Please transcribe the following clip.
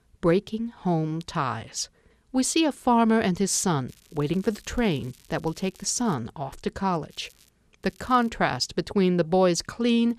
Breaking Home Ties. We see a farmer and his son Waiting for the train that will take the son off to college. The contrast between the boy's clean,